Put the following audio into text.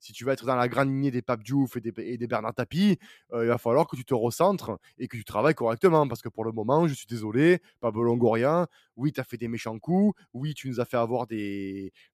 Si tu vas être dans la grande lignée des Papdjouf et, et des Bernard Tapi, euh, il va falloir que tu te recentres et que tu travailles correctement. Parce que pour le moment, je suis désolé. Pablo Longorien. Oui, tu as fait des méchants coups. Oui, tu nous as fait avoir des